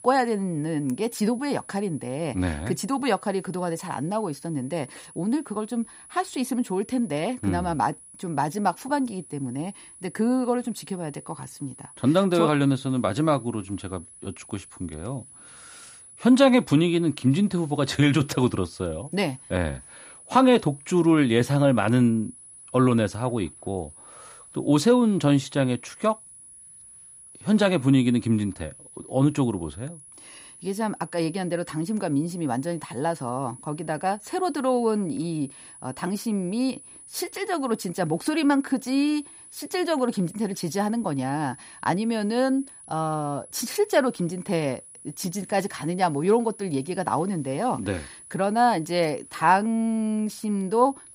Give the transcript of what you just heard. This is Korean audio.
되는 게 지도부의 역할인데 네. 그 지도부 역할이 그동안에 잘안 나오고 있었는데 오늘 그걸 좀할수 있으면 좋을 텐데 그나마 음. 마, 좀 마지막 후반기이기 때문에 근데 그거를 좀 지켜봐야 될것 같습니다. 전당대회 저, 관련해서는 마지막으로 좀 제가 여쭙고 싶은 게요. 현장의 분위기는 김진태 후보가 제일 좋다고 들었어요. 네, 네. 황해 독주를 예상을 많은 언론에서 하고 있고 또 오세훈 전 시장의 추격 현장의 분위기는 김진태 어느 쪽으로 보세요? 이게 참 아까 얘기한 대로 당심과 민심이 완전히 달라서 거기다가 새로 들어온 이 당심이 실질적으로 진짜 목소리만 크지 실질적으로 김진태를 지지하는 거냐 아니면은 어 실제로 김진태 지지까지 가느냐 뭐 이런 것들 얘기가 나오는데요. 네. 그러나 이제 당심도